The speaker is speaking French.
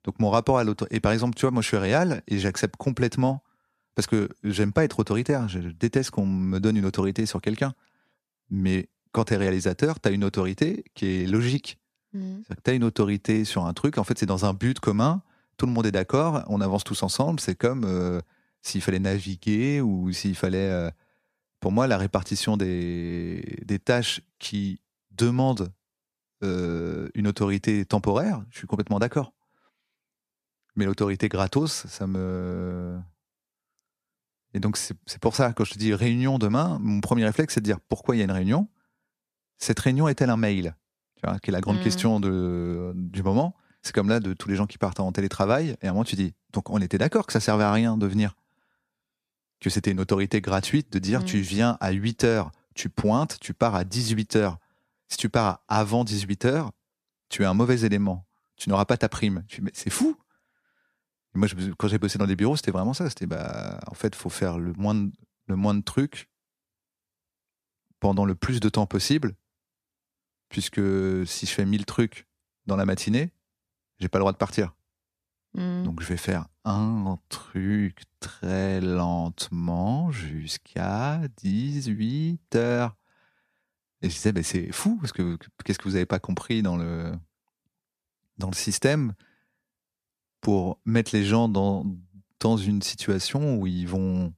Donc mon rapport à l'autre. Et par exemple, tu vois, moi je suis réel et j'accepte complètement parce que j'aime pas être autoritaire. Je déteste qu'on me donne une autorité sur quelqu'un. Mais quand t'es réalisateur, t'as une autorité qui est logique. Mmh. T'as une autorité sur un truc. En fait, c'est dans un but commun. Tout le monde est d'accord. On avance tous ensemble. C'est comme euh, s'il fallait naviguer ou s'il fallait, pour moi, la répartition des, des tâches qui demandent euh, une autorité temporaire, je suis complètement d'accord. Mais l'autorité gratos, ça me et donc c'est, c'est pour ça quand je te dis réunion demain, mon premier réflexe c'est de dire pourquoi il y a une réunion. Cette réunion est-elle un mail tu vois, Qui est la grande mmh. question de du moment. C'est comme là de tous les gens qui partent en télétravail et à moi tu dis donc on était d'accord que ça servait à rien de venir que c'était une autorité gratuite de dire mmh. tu viens à 8h, tu pointes, tu pars à 18h. Si tu pars avant 18 heures, tu es un mauvais élément, tu n'auras pas ta prime. C'est fou. Moi quand j'ai bossé dans des bureaux, c'était vraiment ça, c'était bah en fait, faut faire le moins, de, le moins de trucs pendant le plus de temps possible puisque si je fais 1000 trucs dans la matinée, j'ai pas le droit de partir. Mmh. Donc je vais faire un truc très lentement jusqu'à 18 heures et je disais, ben c'est fou parce que qu'est ce que vous n'avez pas compris dans le, dans le système pour mettre les gens dans, dans une situation où ils vont